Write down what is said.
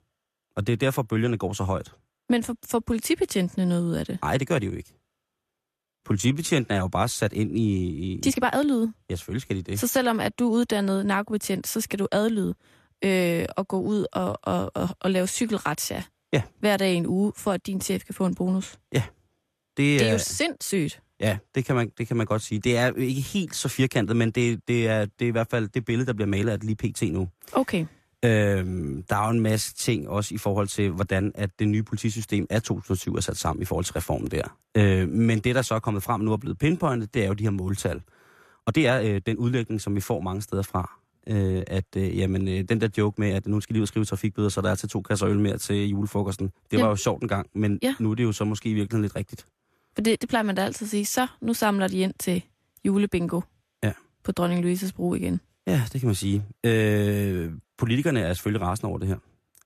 Og det er derfor, bølgerne går så højt. Men får for politibetjentene noget ud af det? Nej, det gør de jo ikke. Politibetjentene er jo bare sat ind i... i... De skal bare adlyde. Ja, selvfølgelig skal de det. Så selvom at du er uddannet narkobetjent, så skal du adlyde øh, og gå ud og, og, og, og lave ja. hver dag i en uge, for at din chef kan få en bonus? Ja. Det er, det er jo sindssygt. Ja, det kan, man, det kan man godt sige. Det er ikke helt så firkantet, men det, det, er, det er i hvert fald det billede, der bliver malet af lige pt. nu. Okay. Øhm, der er jo en masse ting også i forhold til, hvordan at det nye politisystem er 2007 er sat sammen i forhold til reformen der. Øh, men det, der så er kommet frem og nu er blevet pinpointet, det er jo de her måltal. Og det er øh, den udlægning, som vi får mange steder fra. Øh, at øh, jamen, øh, Den der joke med, at nu skal lige ud og skrive trafikbøder, så der er til to kasser øl mere til julefrokosten. Det ja. var jo sjovt en gang, men ja. nu er det jo så måske i virkeligheden lidt rigtigt. For det, det plejer man da altid at sige. Så nu samler de ind til julebingo ja. på dronning Louise's brug igen. Ja, det kan man sige. Øh, politikerne er selvfølgelig rasende over det her.